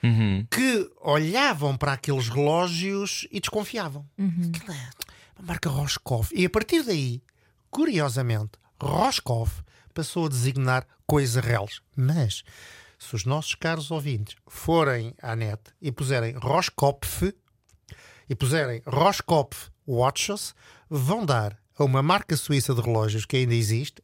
uhum. que olhavam para aqueles relógios e desconfiavam. Uhum. A claro, marca Roscoff. E a partir daí, curiosamente, Roscoff passou a designar coisa reles. Mas, se os nossos caros ouvintes forem à net e puserem Roscoff. E puserem Roskopf Watches, vão dar a uma marca suíça de relógios que ainda existe,